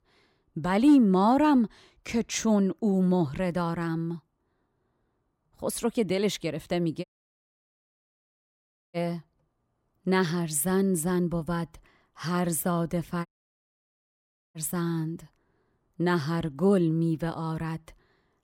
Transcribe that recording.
بلی مارم که چون او مهره دارم خسرو که دلش گرفته میگه نه هر زن زن بود هر زاده فرزند نه هر گل میوه آرد